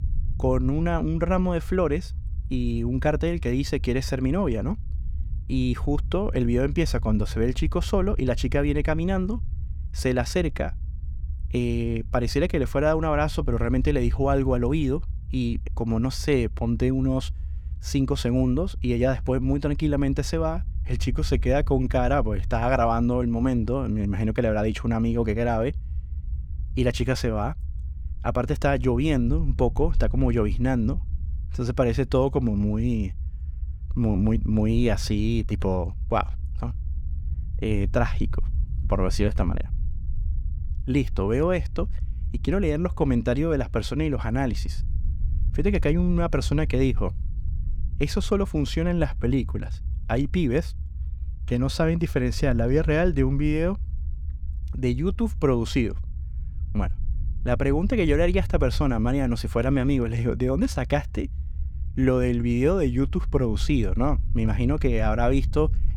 con una, un ramo de flores y un cartel que dice: Quieres ser mi novia, ¿no? Y justo el video empieza cuando se ve el chico solo y la chica viene caminando, se le acerca, eh, pareciera que le fuera a dar un abrazo, pero realmente le dijo algo al oído, y como no sé, ponte unos 5 segundos y ella después muy tranquilamente se va. El chico se queda con cara, pues está grabando el momento, me imagino que le habrá dicho a un amigo que grabe, y la chica se va. Aparte está lloviendo un poco, está como lloviznando. Entonces parece todo como muy, muy, muy, muy así, tipo, wow, ¿no? eh, trágico, por decirlo de esta manera. Listo, veo esto y quiero leer los comentarios de las personas y los análisis. Fíjate que acá hay una persona que dijo, eso solo funciona en las películas. Hay pibes que no saben diferenciar la vida real de un video de YouTube producido. Bueno, la pregunta que yo le haría a esta persona, Mariano, si fuera mi amigo, le digo, ¿de dónde sacaste lo del video de YouTube producido? No, me imagino que habrá visto